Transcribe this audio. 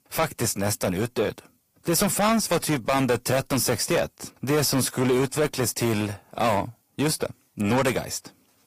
Faktiskt nästan utdöd. Det som fanns var typ bandet 1361. Det som skulle utvecklas till, ja, just det, Nordegeist.